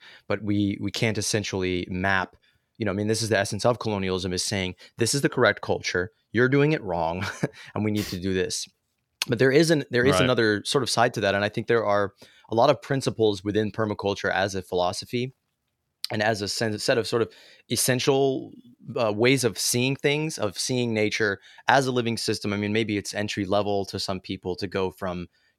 but we we can't essentially map you know i mean this is the essence of colonialism is saying this is the correct culture you're doing it wrong and we need to do this but there isn't there is right. another sort of side to that and i think there are a lot of principles within permaculture as a philosophy and as a set of sort of essential uh, ways of seeing things of seeing nature as a living system i mean maybe it's entry level to some people to go from